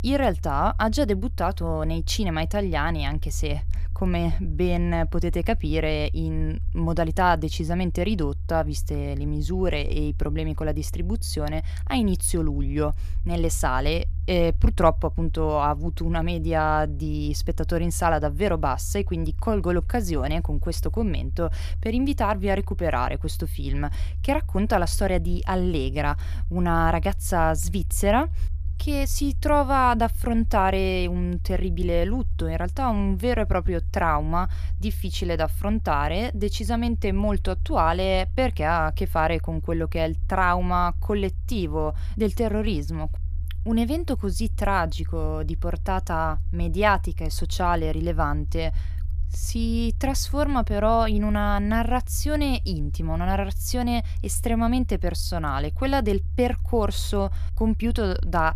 in realtà ha già debuttato nei cinema italiani anche se, come ben potete capire, in modalità decisamente ridotta, viste le misure e i problemi con la distribuzione. A inizio luglio, nelle sale, e purtroppo, appunto ha avuto una media di spettatori in sala davvero bassa. E quindi colgo l'occasione con questo commento per invitarvi a recuperare questo film che racconta la storia di Allegra, una ragazza svizzera. Che si trova ad affrontare un terribile lutto. In realtà, un vero e proprio trauma difficile da affrontare, decisamente molto attuale, perché ha a che fare con quello che è il trauma collettivo del terrorismo. Un evento così tragico, di portata mediatica e sociale rilevante. Si trasforma però in una narrazione intima, una narrazione estremamente personale, quella del percorso compiuto da